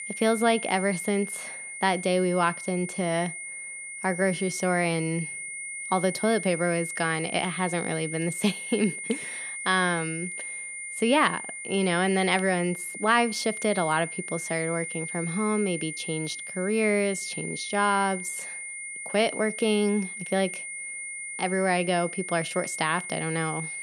it feels like ever since that day we walked into our grocery store and all the toilet paper was gone. It hasn't really been the same. um, so yeah, you know. And then everyone's lives shifted. A lot of people started working from home. Maybe changed careers, changed jobs, quit working. I feel like everywhere I go, people are short-staffed. I don't know